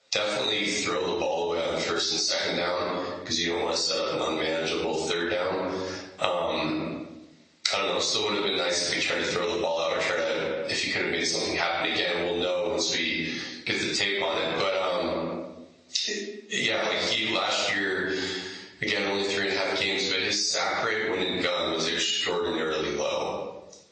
definitely throw the ball away on first and second down. Cause You don't want to set up an unmanageable third down. Um, I don't know, still would have been nice if he tried to throw the ball out or try to if he could have made something happen again. We'll know once we get the tape on it, but um, yeah, like he last year again, only three and a half games, but his sack rate winning gun was extraordinarily low.